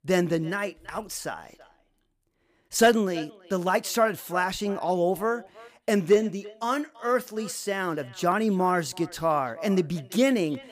than the night outside. Suddenly, the light started flashing all over, and then the unearthly sound of Johnny Mars guitar and the beginning